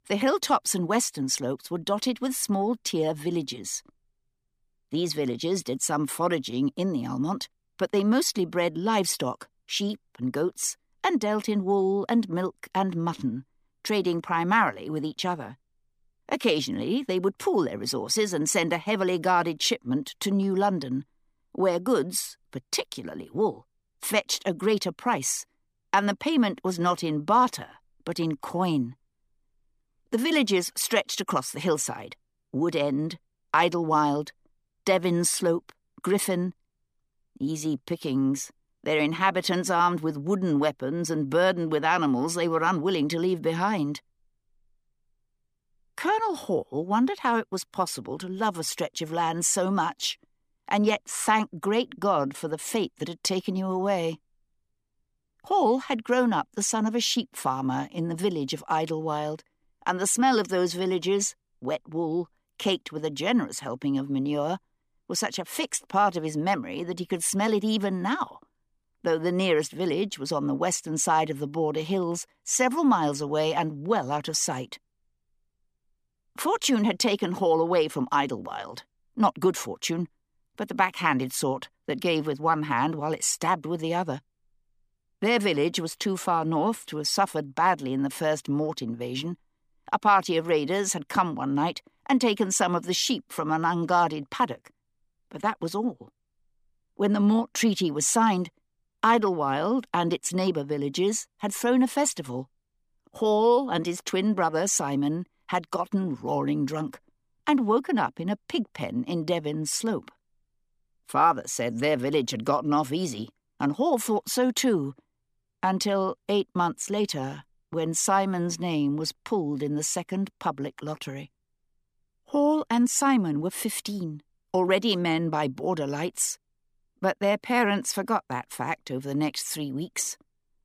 the hilltops and western slopes were dotted with small tier villages. These villages did some foraging in the Almont, but they mostly bred livestock, sheep and goats, and dealt in wool and milk and mutton, trading primarily with each other. Occasionally they would pool their resources and send a heavily guarded shipment to New London, where goods, particularly wool, fetched a greater price, and the payment was not in barter, but in coin. The villages stretched across the hillside, Woodend, Idlewild, Devon Slope, Griffin. Easy pickings, their inhabitants armed with wooden weapons and burdened with animals they were unwilling to leave behind. Colonel Hall wondered how it was possible to love a stretch of land so much, and yet thank great God for the fate that had taken you away. Hall had grown up the son of a sheep farmer in the village of Idlewild, and the smell of those villages, wet wool, caked with a generous helping of manure, was such a fixed part of his memory that he could smell it even now, though the nearest village was on the western side of the border hills, several miles away and well out of sight. Fortune had taken Hall away from Idlewild-not good fortune, but the backhanded sort that gave with one hand while it stabbed with the other. Their village was too far north to have suffered badly in the first Mort invasion. A party of raiders had come one night and taken some of the sheep from an unguarded paddock, but that was all. When the Mort Treaty was signed, Idlewild and its neighbour villages had thrown a festival. Hall and his twin brother Simon had gotten roaring drunk and woken up in a pig pen in Devon's slope. Father said their village had gotten off easy, and Hall thought so too, until eight months later. When Simon's name was pulled in the second public lottery. Hall and Simon were fifteen, already men by border lights, but their parents forgot that fact over the next three weeks.